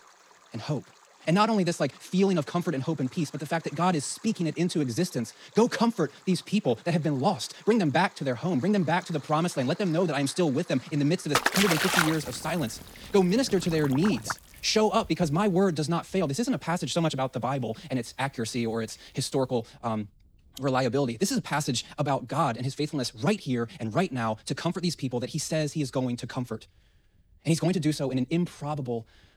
and hope. And not only this, like, feeling of comfort and hope and peace, but the fact that God is speaking it into existence. Go comfort these people that have been lost. Bring them back to their home. Bring them back to the promised land. Let them know that I am still with them in the midst of this 150 years of silence. Go minister to their needs. Show up because my word does not fail. This isn't a passage so much about the Bible and its accuracy or its historical. Um, Reliability. This is a passage about God and his faithfulness right here and right now to comfort these people that he says he is going to comfort. And he's going to do so in an improbable